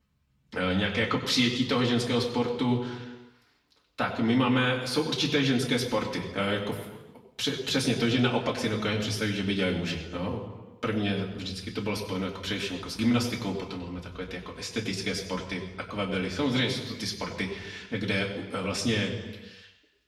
nějaké jako přijetí toho ženského sportu, tak my máme, jsou určité ženské sporty. Jako přesně to, že naopak si dokážeme představit, že by dělali muži. Prvně vždycky to bylo spojeno jako především jako s gymnastikou, potom máme takové ty jako estetické sporty, takové Samozřejmě jsou to ty sporty, kde vlastně